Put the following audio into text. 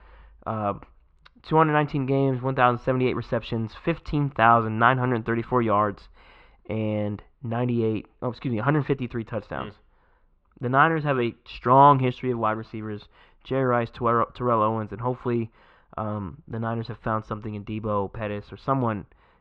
uh, 219 games, 1,078 receptions, 15,934 yards, and 98, oh, excuse me, 153 touchdowns. Mm-hmm. The Niners have a strong history of wide receivers. Jerry Rice, Terrell Owens, and hopefully um, the Niners have found something in Debo, Pettis, or someone.